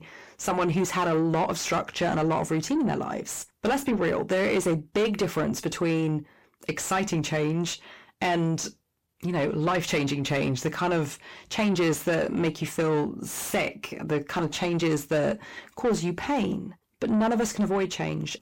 someone who's had a lot of structure and a lot of routine in their lives. But let's be real, there is a big difference between exciting change and, you know, life-changing change, the kind of changes that make you feel sick, the kind of changes that cause you pain. But none of us can avoid change.